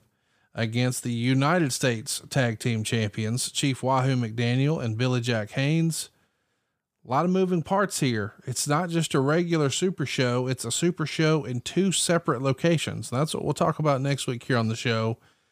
against the United States tag team champions, Chief Wahoo McDaniel and Billy Jack Haynes. A lot of moving parts here. It's not just a regular super show, it's a super show in two separate locations. That's what we'll talk about next week here on the show.